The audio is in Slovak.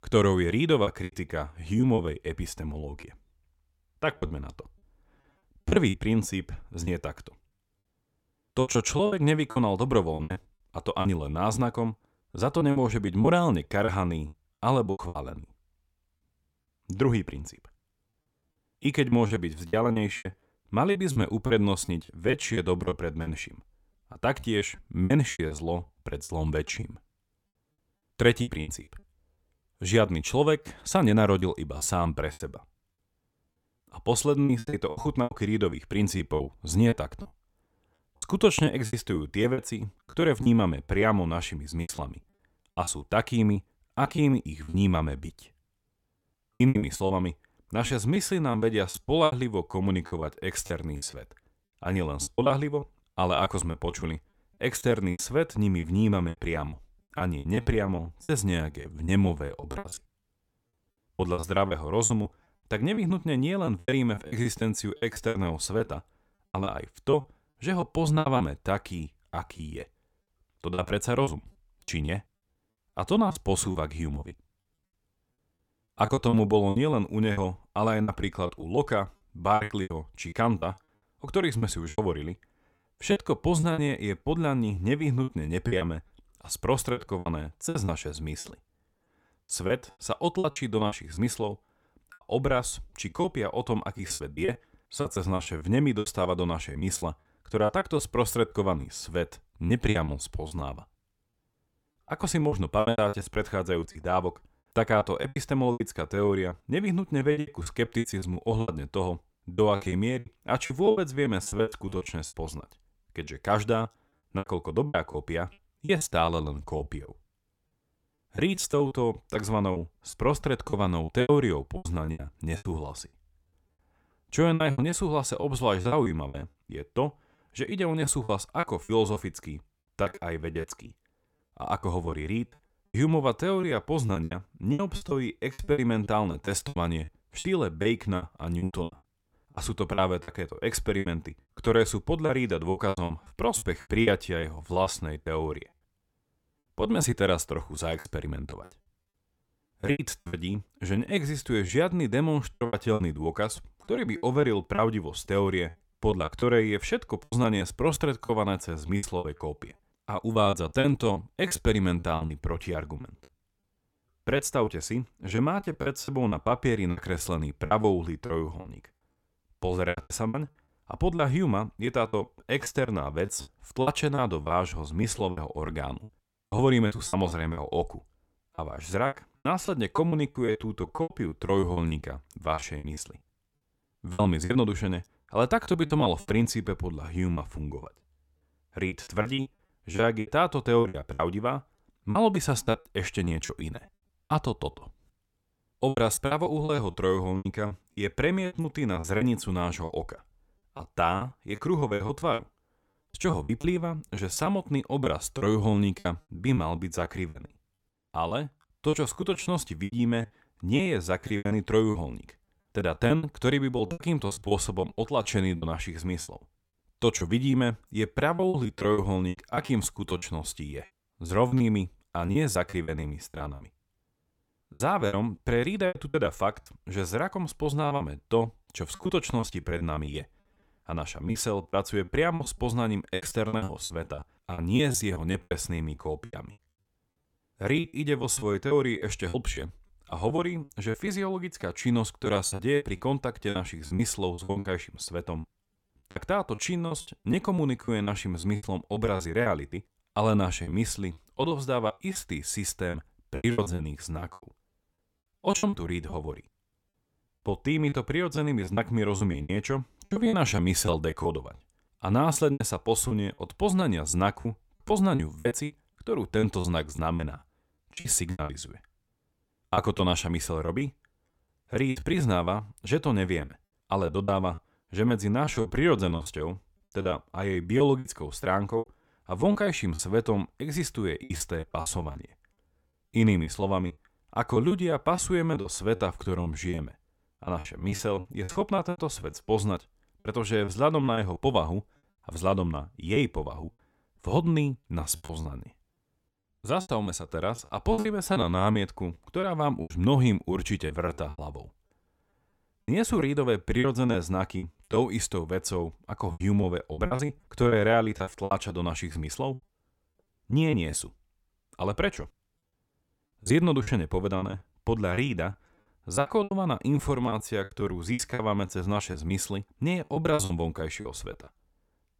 ktorou je rídová kritika humovej epistemológie. Tak poďme na to. Prvý princíp znie takto. To, čo človek nevykonal dobrovoľne, a to ani len náznakom, za to nemôže byť morálne karhaný alebo chválený. Druhý princíp. I keď môže byť vzdialenejšie, mali by sme uprednostniť väčšie dobro pred menším a taktiež menšie zlo pred zlom väčším. Tretí princíp. Žiadny človek sa nenarodil iba sám pre seba. A posledný z tejto ochutnávky rídových princípov znie takto. Skutočne existujú tie veci, ktoré vnímame priamo našimi zmyslami a sú takými, akými ich vnímame byť. Inými slovami, naše zmysly nám vedia spolahlivo komunikovať externý svet. A nie len spolahlivo, ale ako sme počuli, externý svet nimi vnímame priamo a nie nepriamo cez nejaké vnemové obrazy. Podľa zdravého rozumu tak nevyhnutne nielen veríme v existenciu externého sveta, ale aj v to, že ho poznávame taký, aký je. To dá predsa rozum, či nie? A to nás posúva k Humeovi. Ako tomu bolo nielen u neho, ale aj napríklad u Loka, Barclayho či Kanta, o ktorých sme si už hovorili, všetko poznanie je podľa nich nevyhnutne nepriame a sprostredkované cez naše zmysly. Svet sa otlačí do našich zmyslov a obraz či kópia o tom, aký svet je, sa cez naše vnemy dostáva do našej mysle, ktorá takto sprostredkovaný svet nepriamo spoznáva. Ako si možno pamätáte z predchádzajúcich dávok, takáto epistemologická teória nevyhnutne vedie ku skepticizmu ohľadne toho, do akej miery a či vôbec vieme svet skutočne spoznať, keďže každá, nakoľko dobrá kópia, je stále len kópiou. Reed s touto tzv. sprostredkovanou teóriou poznania nesúhlasí. Čo je na jeho nesúhlase obzvlášť zaujímavé, je to, že ide o nesúhlas ako filozofický, tak aj vedecký. A ako hovorí Reed, humova teória poznania neobstojí experimentálne testovanie v štýle Bacona a Newtona. A sú to práve takéto experimenty, ktoré sú podľa Reeda dôkazom v prospech prijatia jeho vlastnej teórie. Poďme si teraz trochu zaexperimentovať. Reed tvrdí, že neexistuje žiadny demonstrovateľný dôkaz, ktorý by overil pravdivosť teórie, podľa ktorej je všetko poznanie sprostredkované cez zmyslové kópie, a uvádza tento experimentálny protiargument. Predstavte si, že máte pred sebou na papieri nakreslený pravouhlý trojuholník. Pozeráte sa naň a podľa Huma je táto externá vec vtlačená do vášho zmyslového orgánu. Hovoríme tu samozrejme o oku. A váš zrak následne komunikuje túto kópiu trojuholníka vašej mysli. Veľmi zjednodušene, ale takto by to malo v princípe podľa Huma fungovať. Reed tvrdí, že ak je táto teória pravdivá, malo by sa stať ešte niečo iné. A to toto. Obraz pravouhlého trojuholníka je premietnutý na zrenicu nášho oka. A tá je kruhového tvaru z čoho vyplýva, že samotný obraz trojuholníka by mal byť zakrivený. Ale to, čo v skutočnosti vidíme, nie je zakrivený trojuholník, teda ten, ktorý by bol takýmto spôsobom otlačený do našich zmyslov. To, čo vidíme, je pravouhlý trojuholník, akým v skutočnosti je, s rovnými a nie zakrivenými stranami. Záverom, pre Rída je tu teda fakt, že zrakom spoznávame to, čo v skutočnosti pred nami je a naša mysel pracuje priamo s poznaním externého sveta a nie s jeho nepresnými kópiami. Reed ide vo svojej teórii ešte hlbšie a hovorí, že fyziologická činnosť, ktorá sa deje pri kontakte našich zmyslov s vonkajším svetom, tak táto činnosť nekomunikuje našim zmyslom obrazy reality, ale našej mysli odovzdáva istý systém prirodzených znakov. O čom tu Reed hovorí? pod týmito prirodzenými znakmi rozumie niečo, čo vie naša mysel dekódovať. A následne sa posunie od poznania znaku k poznaniu veci, ktorú tento znak znamená, či signalizuje. Ako to naša mysel robí? Reed priznáva, že to nevieme, ale dodáva, že medzi našou prirodzenosťou, teda aj jej biologickou stránkou a vonkajším svetom existuje isté pasovanie. Inými slovami, ako ľudia pasujeme do sveta, v ktorom žijeme a naša mysel je schopná tento svet poznať, pretože je vzhľadom na jeho povahu a vzhľadom na jej povahu vhodný na spoznanie. Zastavme sa teraz a pozrime sa na námietku, ktorá vám už mnohým určite vrta hlavou. Nie sú rídové prirodzené znaky tou istou vecou ako humové obrazy, ktoré realita vtláča do našich zmyslov? Nie, nie sú. Ale prečo? Zjednodušene povedané, podľa rída Zakódovaná informácia, ktorú získavame cez naše zmysly, nie je obrazom vonkajšieho sveta.